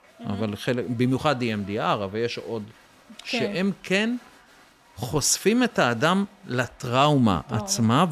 אבל חלק, במיוחד EMDR, אבל יש עוד, okay. שהם כן חושפים את האדם לטראומה okay. עצמה,